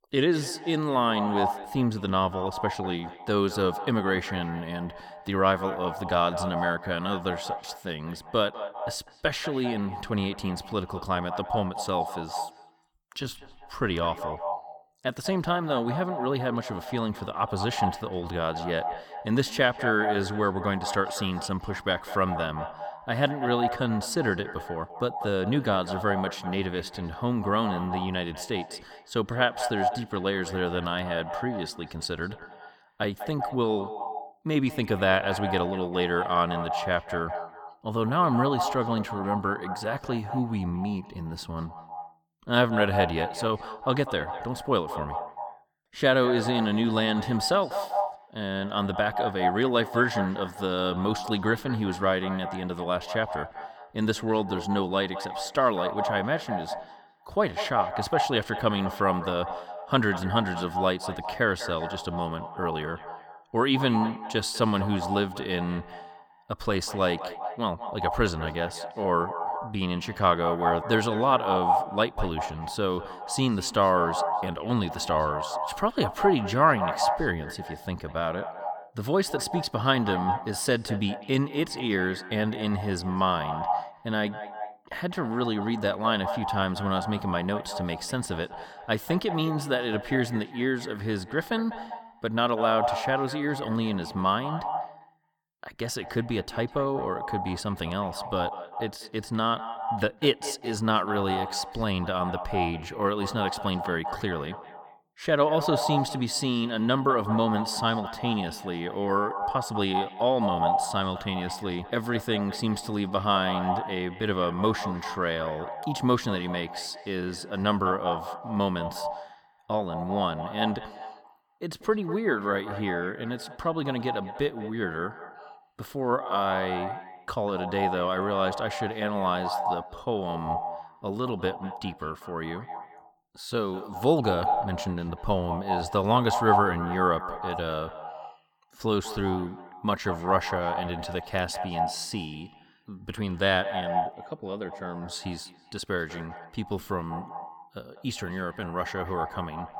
It is in line with themes of the novel, especially those of immigration and the arrival of the gods in America and other such things, but especially in 2018's political climate, the poem itself is just pretty awful. At the same time, though, we haven't really had much of a feeling for the opposition to the old gods yet, and this chapter is where we're going to start seeing some pushback from them. I hadn't really considered it before, but the new gods are very much nativist and homegrown in the United States, so perhaps there's deeper layers there than I had previously considered. I think we'll maybe think of that as we get a little later on in the chapter. Although now I'm really struggling to remember exactly who we meet in this one. I haven't read ahead yet, so I'll get there. Don't spoil it for me. Shadow is in a new land himself, and on the back of a real life version of the mostly griffin he was riding at the end of the last chapter. In this world, there's no light except starlight, which I imagine is quite a shock, especially after coming from the hundreds and hundreds of lights of the carousel just a moment earlier, or even just someone who's lived in a place like. Well, like a prison, I guess, or being in Chicago where there's a lot of light pollution. So seeing the stars and only the stars is probably a pretty jarring experience if you think about it. The voice that speaks behind him is said to be in its ears and in his mind. And I had to really read that line a few times when I was making my notes to make sense of it. I think it means that it appears in the ears of his griffin, but not allowed to Shadow's ears, only in his mind i guess it could be a typo or it could be something else but it's it's not. the its is not really explained on the page or at least not explained very clearly shadow also seems to be seeing a number of moments simultaneously or possibly all moments simultaneously everything seems to leave behind a bit of a motion trail each motion that he makes is a number of moments all in one and it's pretty weird right here and it's probably going to get a bit weirder before i call it a day though i realized i should analyze the poem a little bit deeper for you so volga mentioned in the poem is the longest river in europe it uh, flows through much of russia and into the caspian sea between that and a couple other terms he's disparaging people from uh, eastern europe and russia who are coming